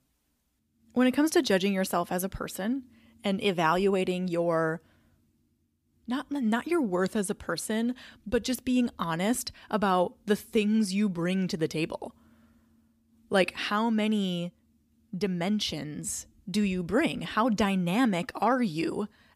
When it comes to judging yourself as a person and evaluating your not not your worth as a person, but just being honest about the things you bring to the table. Like how many dimensions do you bring how dynamic are you